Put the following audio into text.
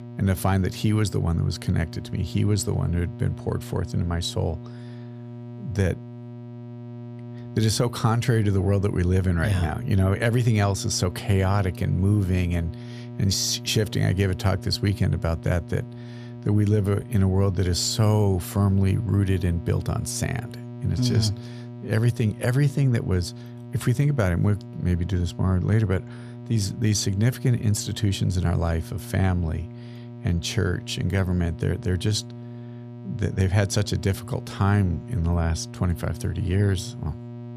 and to find that he was the one that was connected to me. He was the one who had been poured forth into my soul. That that is so contrary to the world that we live in right yeah. now. You know, everything else is so chaotic and moving and and shifting. I gave a talk this weekend about that. That that we live in a world that is so firmly rooted and built on sand. And it's mm-hmm. just everything, everything that was. If we think about it, and we will maybe do this more later, but. These, these significant institutions in our life of family and church and government they're, they're just they've had such a difficult time in the last 25, 30 years, well